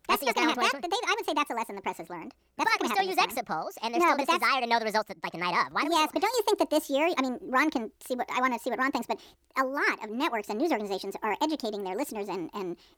that's not going to happen. That, that I would say that's a lesson the press has learned. That's but not we still use exit polls, and there's no, still this desire to know the results that, like the night of. Why do we? Yes, still- but don't you think that this year, I mean, Ron can see what I want to see what Ron thinks. But a lot of networks and news organizations are educating their listeners and and